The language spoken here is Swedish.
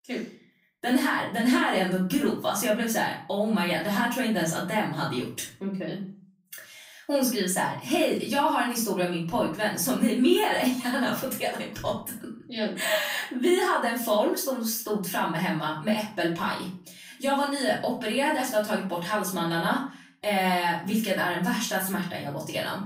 Kul. Den, här, den här är ändå grov. Alltså jag blev så här, oh my God. Det här tror jag inte ens att dem hade gjort. Okay. Hon skriver så här. Hej, jag har en historia om min pojkvän som ni mer än gärna får dela i podden. Jävligt. Vi hade en form som stod framme hemma med äppelpaj. Jag var nyopererad efter att ha tagit bort halsmandlarna. Eh, vilket är den värsta smärtan jag gått igenom.